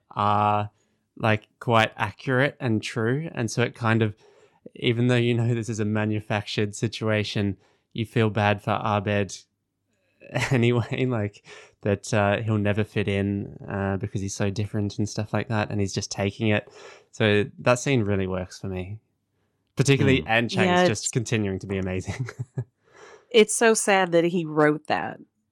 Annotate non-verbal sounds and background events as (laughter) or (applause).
are like quite accurate and true and so it kind of even though you know this is a manufactured situation you feel bad for abed anyway like that uh, he'll never fit in uh, because he's so different and stuff like that and he's just taking it so that scene really works for me particularly mm. and chang yeah, is just continuing to be amazing (laughs) it's so sad that he wrote that